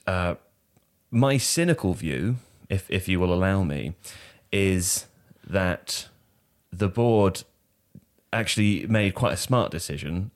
Uh, my cynical view, if, if you will allow me, is that the board actually made quite a smart decision